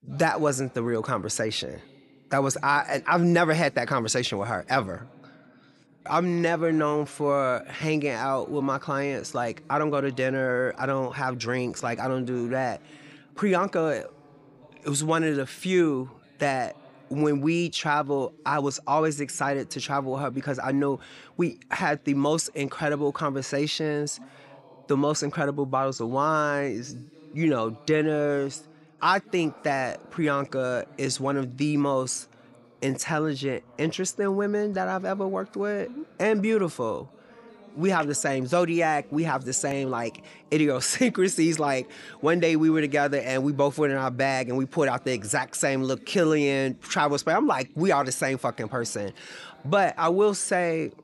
that wasn't the real conversation. That was I. and I've never had that conversation with her ever. I'm never known for hanging out with my clients. Like I don't go to dinner. I don't have drinks. Like I don't do that, Priyanka. It was one of the few that when we travel, I was always excited to travel with her because I know we had the most incredible conversations, the most incredible bottles of wine, you know, dinners. I think that Priyanka is one of the most intelligent, interesting women that I've ever worked with, mm-hmm. and beautiful. We have the same zodiac. We have the same like idiosyncrasies. Like one day we were together and we both went in our bag and we put out the exact same look, Killian travel spray. I'm like, we are the same fucking person. But I will say